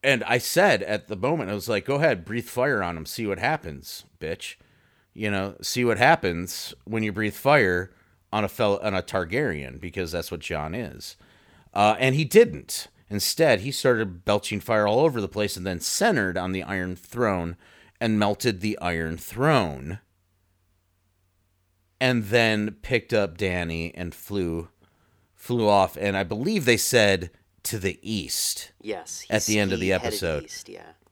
and I said at the moment, I was like, Go ahead, breathe fire on him, see what happens, bitch. You know, see what happens when you breathe fire on a fellow on a Targaryen because that's what John is. Uh, and he didn't, instead, he started belching fire all over the place and then centered on the Iron Throne and melted the Iron Throne. And then picked up Danny and flew, flew off. And I believe they said to the east. Yes, at the end of the episode. east, yeah.